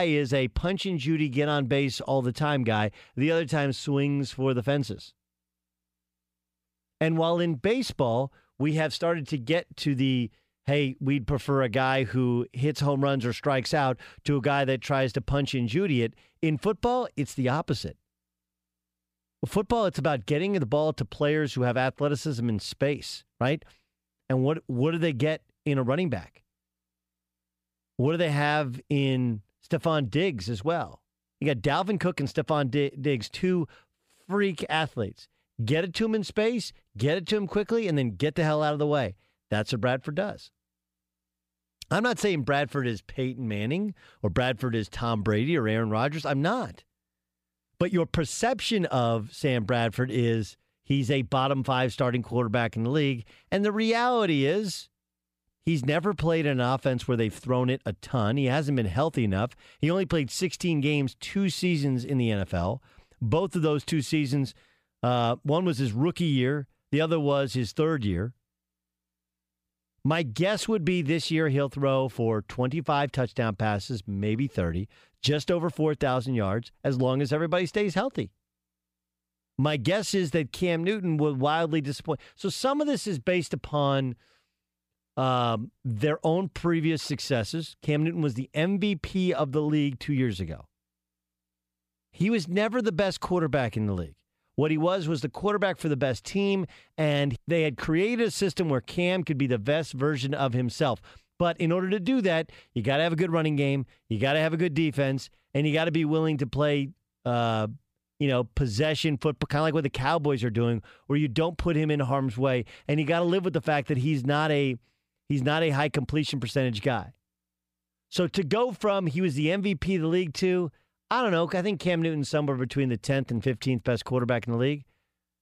is a punch and Judy get on base all the time guy, the other time swings for the fences. And while in baseball, we have started to get to the hey, we'd prefer a guy who hits home runs or strikes out to a guy that tries to punch in Judy it, in football, it's the opposite. Well, football, it's about getting the ball to players who have athleticism in space, right? And what what do they get in a running back? What do they have in Stephon Diggs as well? You got Dalvin Cook and Stephon D- Diggs, two freak athletes. Get it to him in space. Get it to him quickly, and then get the hell out of the way. That's what Bradford does. I'm not saying Bradford is Peyton Manning or Bradford is Tom Brady or Aaron Rodgers. I'm not. But your perception of Sam Bradford is he's a bottom five starting quarterback in the league. And the reality is he's never played an offense where they've thrown it a ton. He hasn't been healthy enough. He only played 16 games, two seasons in the NFL. Both of those two seasons, uh, one was his rookie year, the other was his third year. My guess would be this year he'll throw for 25 touchdown passes, maybe 30, just over 4,000 yards, as long as everybody stays healthy. My guess is that Cam Newton will wildly disappoint. So some of this is based upon um, their own previous successes. Cam Newton was the MVP of the league two years ago, he was never the best quarterback in the league. What he was was the quarterback for the best team, and they had created a system where Cam could be the best version of himself. But in order to do that, you got to have a good running game, you got to have a good defense, and you got to be willing to play, uh, you know, possession football, kind of like what the Cowboys are doing, where you don't put him in harm's way, and you got to live with the fact that he's not a he's not a high completion percentage guy. So to go from he was the MVP of the league to I don't know. I think Cam Newton's somewhere between the 10th and 15th best quarterback in the league.